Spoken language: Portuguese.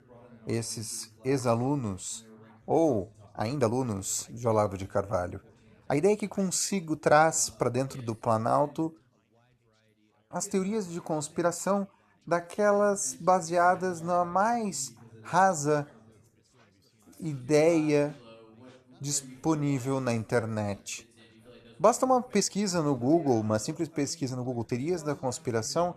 esses ex-alunos ou ainda alunos de Olavo de Carvalho. A ideia é que consigo traz para dentro do Planalto as teorias de conspiração daquelas baseadas na mais rasa ideia disponível na internet. Basta uma pesquisa no Google, uma simples pesquisa no Google teorias da conspiração,